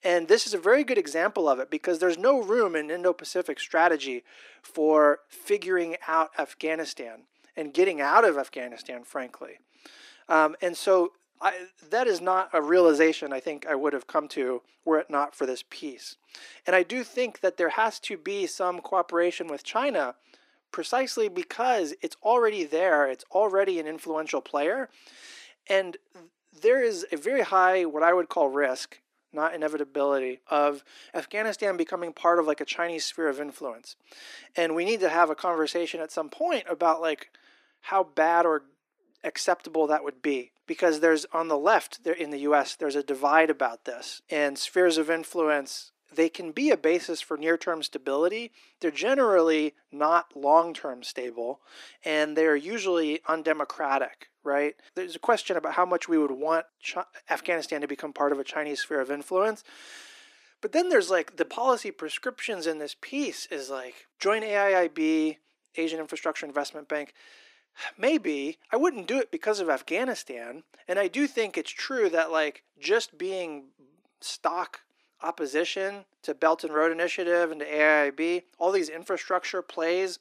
and this is a very good example of it because there's no room in indo-pacific strategy for figuring out afghanistan and getting out of afghanistan, frankly. Um, and so I, that is not a realization i think i would have come to were it not for this piece. and i do think that there has to be some cooperation with china precisely because it's already there, it's already an influential player, and there is a very high what i would call risk not inevitability of afghanistan becoming part of like a chinese sphere of influence and we need to have a conversation at some point about like how bad or acceptable that would be because there's on the left there in the us there's a divide about this and spheres of influence they can be a basis for near term stability they're generally not long term stable and they are usually undemocratic right there's a question about how much we would want Chi- Afghanistan to become part of a chinese sphere of influence but then there's like the policy prescriptions in this piece is like join AIIB Asian Infrastructure Investment Bank maybe i wouldn't do it because of Afghanistan and i do think it's true that like just being stock opposition to belt and road initiative and to AIIB all these infrastructure plays